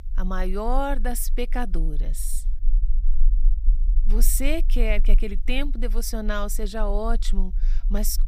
a maior das pecadoras. Você quer que aquele tempo devocional seja ótimo, mas